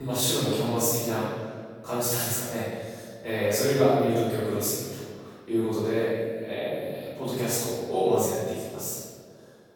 真っ白なキャンバス的な感じなんですかね。えー、それがニュートキョークロスイングということで、えー、ポッドキャストをまずやっていきます